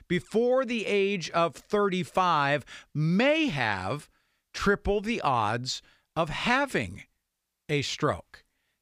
before the age of 35 may have. Triple the odds of having a stroke.